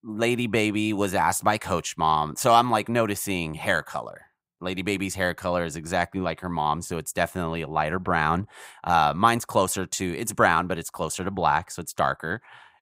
Lady Baby was asked by Coach Mom. So I'm like noticing hair color. Lady Baby's hair color is exactly like her mom, so it's definitely a lighter brown. Uh, mine's closer to it's brown, but it's closer to black, so it's darker.